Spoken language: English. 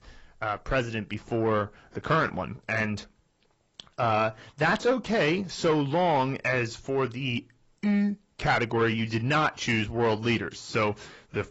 uh, president before the current one. And uh, that's okay. So long as for the U category, you did not choose world leaders. So the